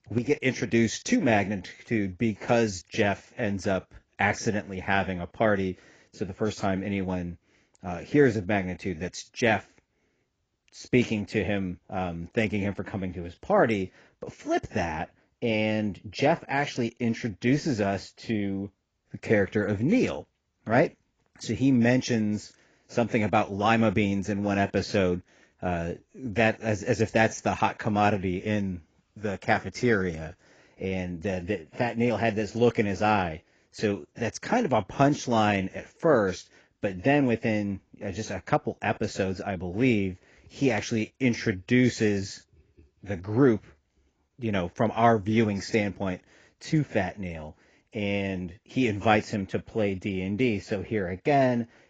We get introduced to Magnitude because Jeff ends up accidentally having a party. So the first time anyone uh, hears of Magnitude, that's Jeff speaking to him, um, thanking him for coming to his party. But flip that, and Jeff actually introduces us to the character of Neil. Right. So he mentions something about lima beans in one episode uh, that, as as if that's the hot commodity in. The cafeteria, and uh, that Fat Neil had this look in his eye. So that's kind of a punchline at first, but then within uh, just a couple episodes, I believe he actually introduces the group, you know, from our viewing standpoint, to Fat Neil, and he invites him to play D anD D. So here again,